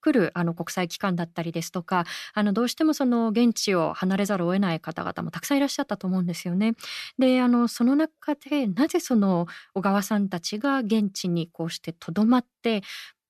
くるあの国際機関だったりですとかあのどうしてもその現地を離れざるを得ない方々もたくさんいらっしゃったと思うんですよね。であのその中なぜその小川さんたちが現地にこうして留まって